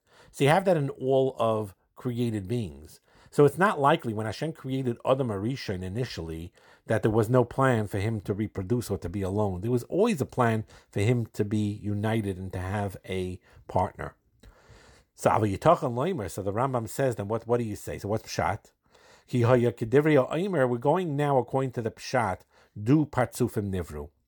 So you have that in all of created beings. So it's not likely when Hashem created other Mauritian initially that there was no plan for him to reproduce or to be alone. There was always a plan for him to be united and to have a partner. So So the Rambam says, then what, what do you say? So what's Pshat? We're going now according to the Pshat, do Patsufim Nivru.